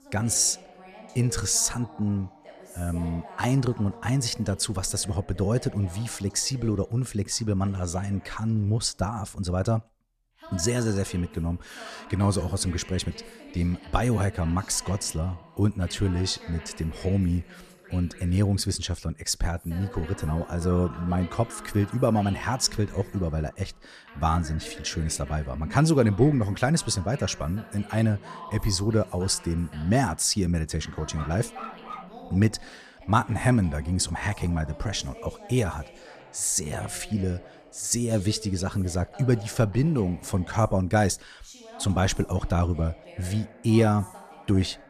ganz interessanten ähm, Eindrücken und Einsichten dazu, was das überhaupt bedeutet und wie flexibel oder unflexibel man da sein kann, muss, darf und so weiter. Sehr, sehr, sehr viel mitgenommen. Genauso auch aus dem Gespräch mit dem Biohacker Max Gotzler und natürlich mit dem Homie und Ernährungswissenschaftler und Experten Nico Rittenau. Also mein Kopf quillt über, mein Herz quillt auch über, weil er echt wahnsinnig viel Schönes dabei war. Man kann sogar den Bogen noch ein kleines bisschen weiterspannen in eine Episode aus dem März hier im Meditation Coaching Live. Mit Martin Hammond, da ging es um Hacking, My Depression, und auch er hat sehr viele sehr wichtige Sachen gesagt, über die Verbindung von Körper und Geist. Zum Beispiel auch darüber, wie er durch